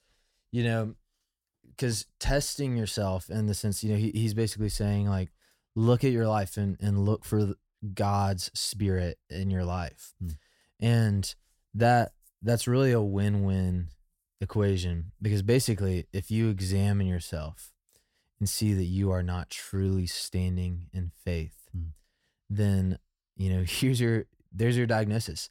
you know, because testing yourself in the sense, you know, he, He's basically saying like, look at your life and and look for. the god's spirit in your life hmm. and that that's really a win-win equation because basically if you examine yourself and see that you are not truly standing in faith hmm. then you know here's your there's your diagnosis